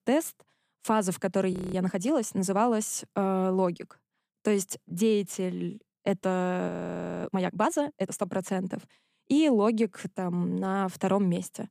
тест фаза, в которой я находилась, называлась э, логик. То есть деятель это моя база, это 100%. И логик там на втором месте.